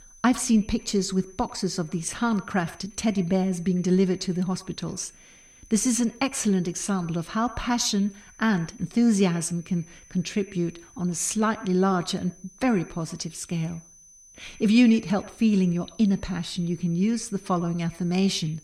I've seen pictures with boxes of these handcrafted teddy bears being delivered to the hospitals. This is an excellent example of how passion and enthusiasm can contribute on a slightly larger and very positive scale. If you need help feeling your inner passion, you can use the following affirmation